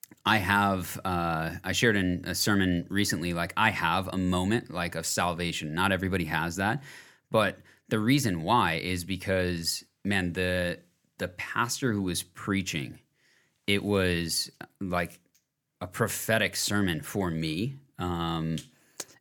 I have uh I shared in a sermon recently like I have a moment like of salvation. Not everybody has that, but the reason why is because man, the the pastor who was preaching, it was like a prophetic sermon for me. Um